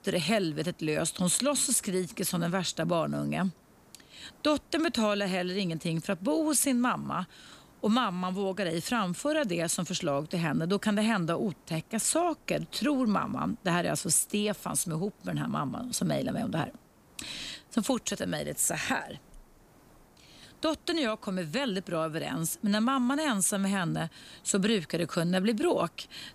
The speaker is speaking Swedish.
det helvetet löst. Hon slåss och skriker som den värsta barnunge. Dottern betalar heller ingenting för att bo hos sin mamma och mamman vågar ej framföra det som förslag till henne. Då kan det hända otäcka saker, tror mamman. Det här är alltså Stefan som är ihop med den här mamman som mejlar mig om det här. som fortsätter det så här. Dottern och jag kommer väldigt bra överens men när mamman är ensam med henne så brukar det kunna bli bråk.